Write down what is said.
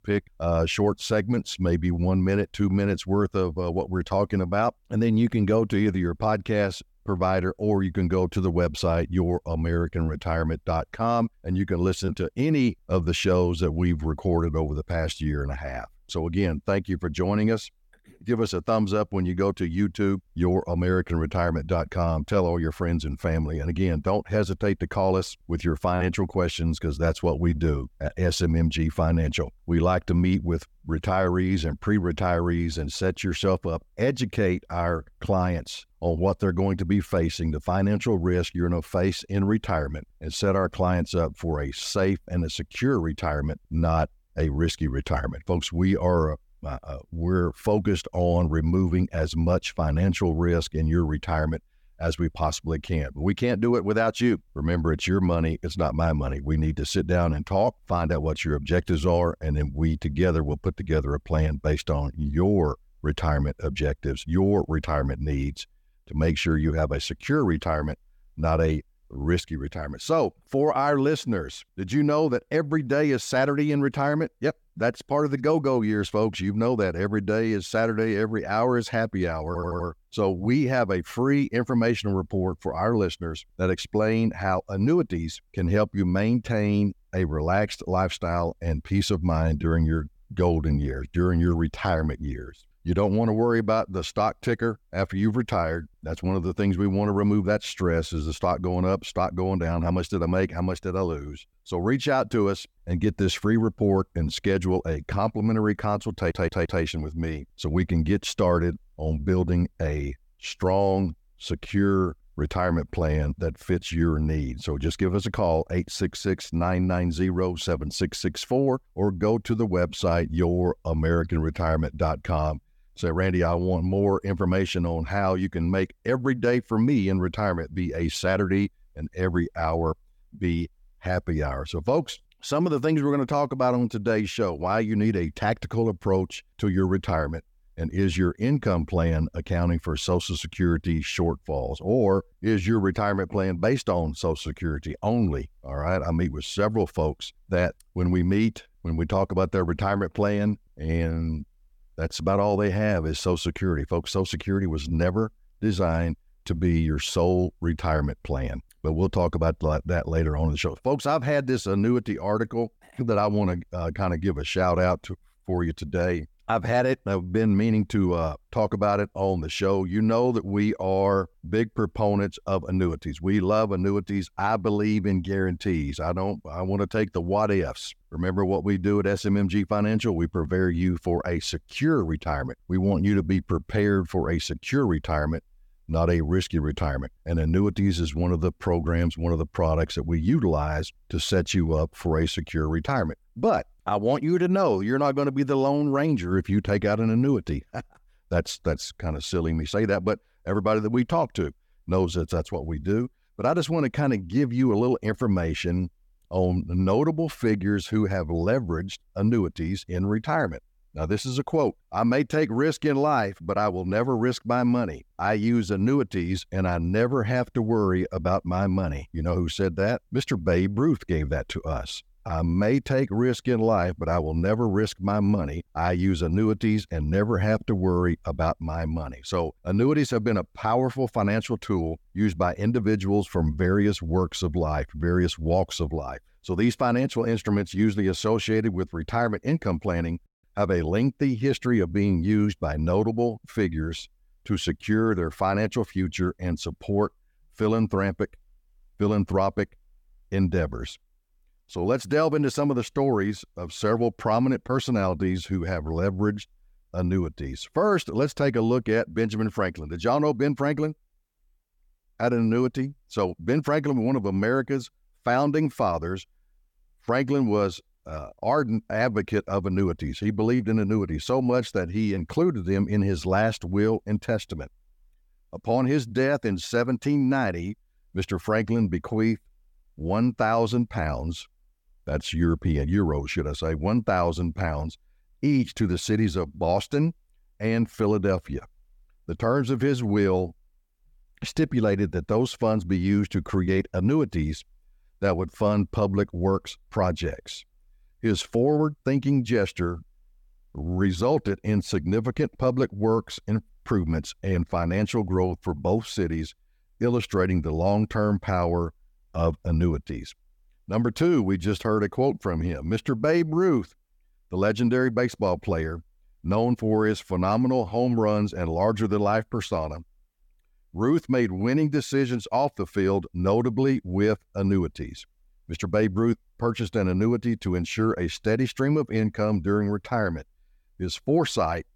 pick uh, short segments, maybe one minute, two minutes worth of uh, what we're talking about. And then you can go to either your podcast provider or you can go to the website, youramericanretirement.com, and you can listen to any of the shows that we've recorded over the past year and a half. So, again, thank you for joining us. Give us a thumbs up when you go to YouTube, youramericanretirement.com. Tell all your friends and family. And again, don't hesitate to call us with your financial questions because that's what we do at SMMG Financial. We like to meet with retirees and pre retirees and set yourself up. Educate our clients on what they're going to be facing, the financial risk you're going to face in retirement, and set our clients up for a safe and a secure retirement, not a risky retirement. Folks, we are a uh, we're focused on removing as much financial risk in your retirement as we possibly can but we can't do it without you remember it's your money it's not my money we need to sit down and talk find out what your objectives are and then we together will put together a plan based on your retirement objectives your retirement needs to make sure you have a secure retirement not a risky retirement so for our listeners did you know that every day is saturday in retirement yep that's part of the go-go years, folks. You know that every day is Saturday, every hour is happy hour. So we have a free informational report for our listeners that explain how annuities can help you maintain a relaxed lifestyle and peace of mind during your golden years, during your retirement years. You don't want to worry about the stock ticker after you've retired. That's one of the things we want to remove that stress is the stock going up, stock going down, how much did I make, how much did I lose. So reach out to us and get this free report and schedule a complimentary consultation with me so we can get started on building a strong, secure retirement plan that fits your needs. So just give us a call 866-990-7664 or go to the website youramericanretirement.com. Say, so Randy, I want more information on how you can make every day for me in retirement be a Saturday and every hour be happy hour. So, folks, some of the things we're going to talk about on today's show why you need a tactical approach to your retirement. And is your income plan accounting for Social Security shortfalls or is your retirement plan based on Social Security only? All right. I meet with several folks that when we meet, when we talk about their retirement plan and that's about all they have is social security folks social security was never designed to be your sole retirement plan but we'll talk about that later on in the show folks i've had this annuity article that i want to uh, kind of give a shout out to for you today I've had it. I've been meaning to uh, talk about it on the show. You know that we are big proponents of annuities. We love annuities. I believe in guarantees. I don't. I want to take the what ifs. Remember what we do at SMMG Financial. We prepare you for a secure retirement. We want you to be prepared for a secure retirement not a risky retirement. And annuities is one of the programs, one of the products that we utilize to set you up for a secure retirement. But I want you to know, you're not going to be the lone ranger if you take out an annuity. that's that's kind of silly me say that, but everybody that we talk to knows that that's what we do. But I just want to kind of give you a little information on notable figures who have leveraged annuities in retirement. Now, this is a quote. I may take risk in life, but I will never risk my money. I use annuities and I never have to worry about my money. You know who said that? Mr. Babe Ruth gave that to us. I may take risk in life, but I will never risk my money. I use annuities and never have to worry about my money. So, annuities have been a powerful financial tool used by individuals from various works of life, various walks of life. So, these financial instruments, usually associated with retirement income planning, have a lengthy history of being used by notable figures to secure their financial future and support philanthropic philanthropic endeavors. So let's delve into some of the stories of several prominent personalities who have leveraged annuities. First, let's take a look at Benjamin Franklin. Did y'all know Ben Franklin had an annuity? So Ben Franklin, one of America's founding fathers, Franklin was... Uh, ardent advocate of annuities. He believed in annuities so much that he included them in his last will and testament. Upon his death in 1790, Mr. Franklin bequeathed 1,000 pounds, that's European euros, should I say, 1,000 pounds each to the cities of Boston and Philadelphia. The terms of his will stipulated that those funds be used to create annuities that would fund public works projects his forward-thinking gesture resulted in significant public works improvements and financial growth for both cities illustrating the long-term power of annuities. Number 2, we just heard a quote from him, Mr. Babe Ruth, the legendary baseball player known for his phenomenal home runs and larger-than-life persona. Ruth made winning decisions off the field notably with annuities. Mr. Babe Ruth purchased an annuity to ensure a steady stream of income during retirement. His foresight